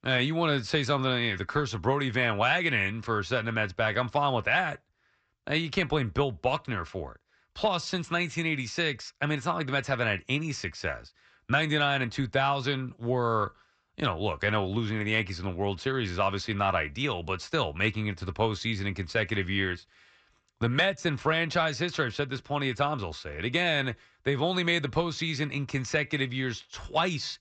Now, you want to say something? Like, the curse of Brody Van Wagenen for setting the Mets back? I'm fine with that. Now, you can't blame Bill Buckner for it. Plus, since 1986, I mean, it's not like the Mets haven't had any success. 99 and 2000 were, you know, look, I know losing to the Yankees in the World Series is obviously not ideal, but still making it to the postseason in consecutive years. The Mets in franchise history, I've said this plenty of times, I'll say it again. They've only made the postseason in consecutive years twice